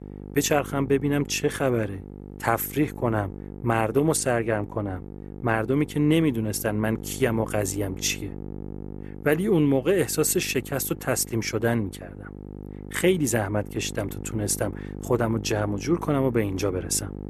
بچرخم ببینم چه خبره تفریح کنم مردم رو سرگرم کنم مردمی که نمیدونستن من کیم و قضیم چیه ولی اون موقع احساس شکست و تسلیم شدن میکردم خیلی زحمت کشیدم تا تونستم خودم رو جمع و جور کنم و به اینجا برسم